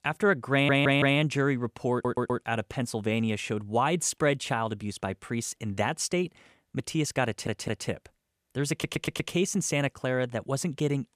After a grand jury report out of Pennsylvania showed widespread child abuse by priests in that state, Matthias got a tip. There's a case in Santa Clara that wasn't getting